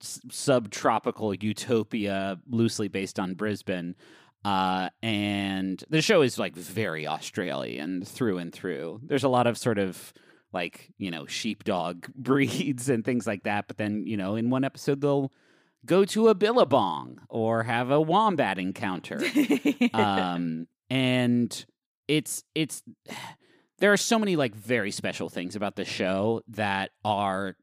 subtropical utopia, loosely based on Brisbane. Uh, and the show is like very Australian through and through. There's a lot of sort of like, you know, sheepdog breeds and things like that. But then, you know, in one episode, they'll go to a billabong or have a wombat encounter. Um And it's it's there are so many like very special things about the show that are